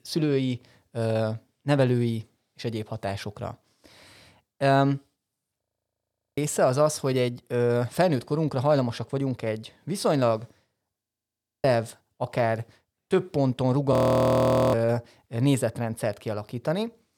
szülői, uh, nevelői, és egyéb hatásokra. része az az, hogy egy felnőtt korunkra hajlamosak vagyunk egy viszonylag merev, akár több ponton rugalmatlan nézetrendszert kialakítani.